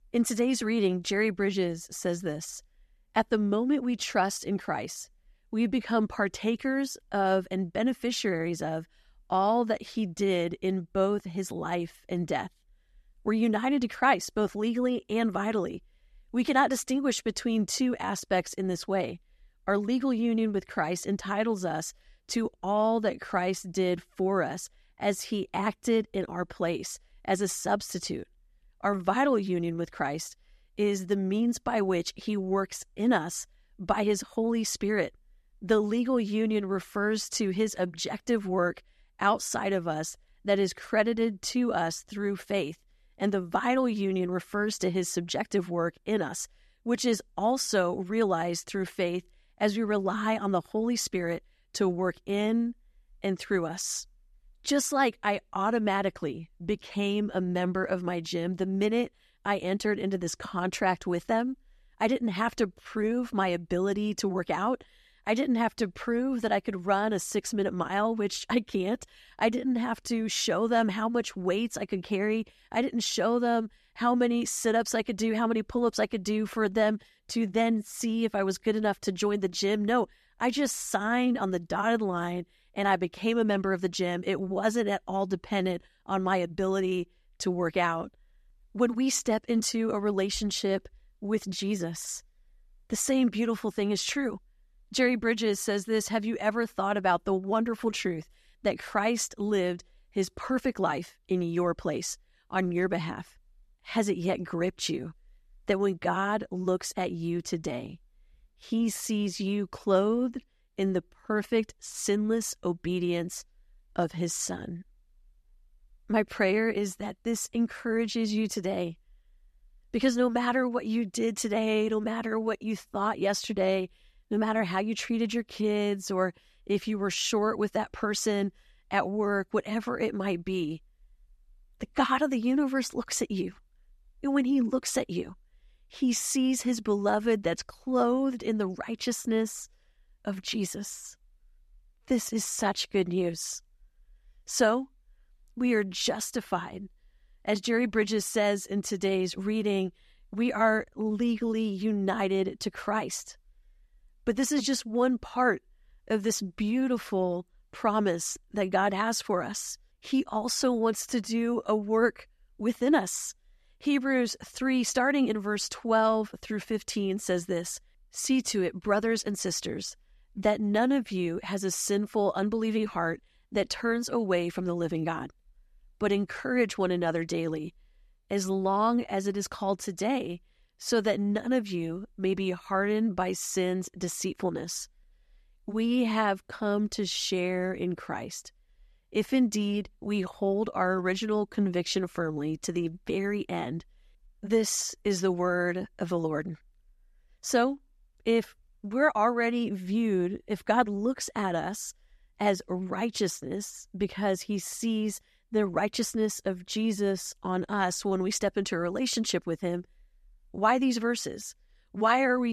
In today's reading, Jerry Bridges says this At the moment we trust in Christ, we become partakers of and beneficiaries of. All that he did in both his life and death. We're united to Christ, both legally and vitally. We cannot distinguish between two aspects in this way. Our legal union with Christ entitles us to all that Christ did for us as he acted in our place as a substitute. Our vital union with Christ is the means by which he works in us by his Holy Spirit. The legal union refers to his objective work. Outside of us, that is credited to us through faith. And the vital union refers to his subjective work in us, which is also realized through faith as we rely on the Holy Spirit to work in and through us. Just like I automatically became a member of my gym the minute I entered into this contract with them, I didn't have to prove my ability to work out. I didn't have to prove that I could run a six minute mile, which I can't. I didn't have to show them how much weights I could carry. I didn't show them how many sit ups I could do, how many pull ups I could do for them to then see if I was good enough to join the gym. No, I just signed on the dotted line and I became a member of the gym. It wasn't at all dependent on my ability to work out. When we step into a relationship with Jesus, the same beautiful thing is true. Jerry Bridges says this Have you ever thought about the wonderful truth that Christ lived his perfect life in your place on your behalf? Has it yet gripped you that when God looks at you today, he sees you clothed in the perfect, sinless obedience of his Son? My prayer is that this encourages you today because no matter what you did today, no matter what you thought yesterday, no matter how you treated your kids or if you were short with that person at work, whatever it might be, the God of the universe looks at you. And when he looks at you, he sees his beloved that's clothed in the righteousness of Jesus. This is such good news. So we are justified. As Jerry Bridges says in today's reading, we are legally united to Christ. But this is just one part of this beautiful promise that God has for us. He also wants to do a work within us. Hebrews 3, starting in verse 12 through 15, says this See to it, brothers and sisters, that none of you has a sinful, unbelieving heart that turns away from the living God, but encourage one another daily, as long as it is called today. So that none of you may be hardened by sin's deceitfulness. We have come to share in Christ. If indeed we hold our original conviction firmly to the very end, this is the word of the Lord. So, if we're already viewed, if God looks at us as righteousness because he sees the righteousness of Jesus on us when we step into a relationship with him. Why these verses? Why are we